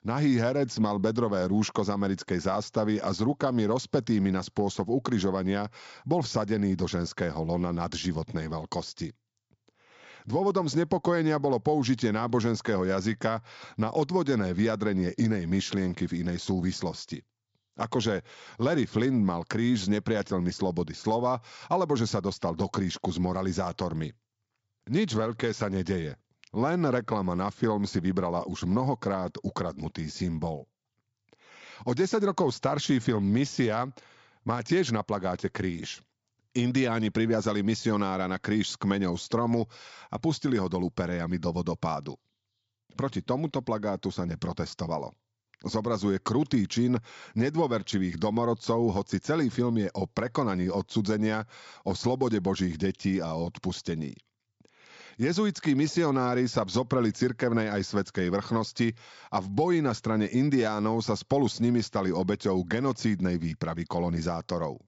Nahý herec mal bedrové rúško z americkej zástavy a s rukami rozpetými na spôsob ukryžovania bol vsadený do ženského lona nad životnej veľkosti. Dôvodom znepokojenia bolo použitie náboženského jazyka na odvodené vyjadrenie inej myšlienky v inej súvislosti. Akože Larry Flynn mal kríž s nepriateľmi slobody slova, alebo že sa dostal do krížku s moralizátormi. Nič veľké sa nedeje. Len reklama na film si vybrala už mnohokrát ukradnutý symbol. O 10 rokov starší film Misia má tiež na plagáte kríž. Indiáni priviazali misionára na kríž s kmeňou stromu a pustili ho dolu perejami do vodopádu. Proti tomuto plagátu sa neprotestovalo. Zobrazuje krutý čin nedôverčivých domorodcov, hoci celý film je o prekonaní odsudzenia, o slobode božích detí a o odpustení. Jezuitskí misionári sa vzopreli cirkevnej aj svetskej vrchnosti a v boji na strane Indiánov sa spolu s nimi stali obeťou genocídnej výpravy kolonizátorov.